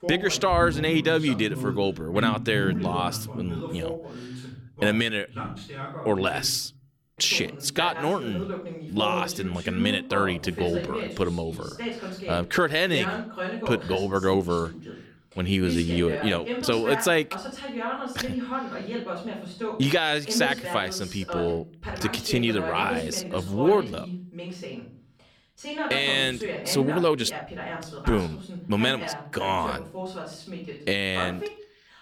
Bigger stars in AEW did it for Goldberg. Went out there and lost, in, you know, in a minute or less shit scott norton lost in like a minute 30 to goldberg put him over uh, kurt hennig put goldberg over when he was a US, you know so it's like you guys sacrifice some people to continue the rise of wardlow and so wardlow just boom momentum was gone and